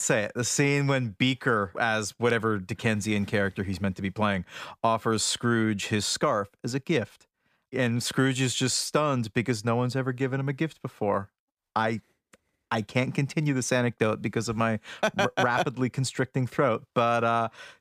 say it. The scene when Beaker, as whatever Dickensian character he's meant to be playing, offers Scrooge his scarf as a gift. And Scrooge is just stunned because no one's ever given him a gift before. I, I can't continue this anecdote because of my r- rapidly constricting throat. But uh,